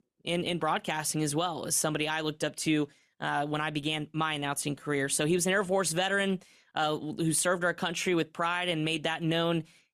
in, in broadcasting as well, as somebody I looked up to uh, when I began my announcing career. So he was an Air Force veteran uh, who served our country with pride and made that known